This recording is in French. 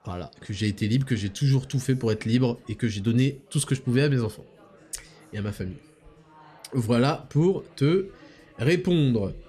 voilà, que j'ai été libre, que j'ai toujours tout fait pour être libre, et que j'ai donné tout ce que je pouvais à mes enfants, et à ma famille. Voilà pour te répondre.